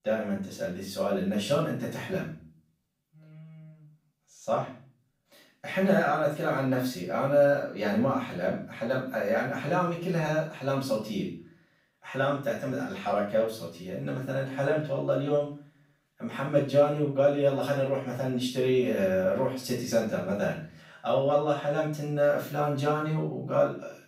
دائما تسال ذي السؤال انه شلون انت تحلم؟ صح؟ احنا انا اتكلم عن نفسي انا يعني ما احلم احلم يعني احلامي كلها احلام صوتيه احلام تعتمد على الحركه والصوتيه ان مثلا حلمت والله اليوم محمد جاني وقال لي يلا خلينا نروح مثلا نشتري نروح سيتي سنتر مثلا او والله حلمت ان فلان جاني وقال